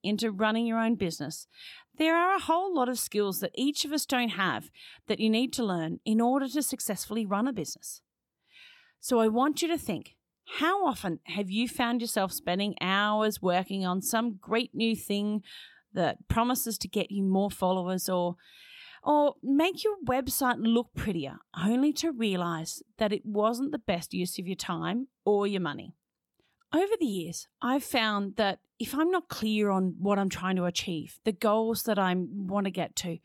into running your own business, there are a whole lot of skills that each of us don't have that you need to learn in order to successfully run a business. So I want you to think. How often have you found yourself spending hours working on some great new thing that promises to get you more followers or, or make your website look prettier only to realize that it wasn't the best use of your time or your money? Over the years, I've found that if I'm not clear on what I'm trying to achieve, the goals that I want to get to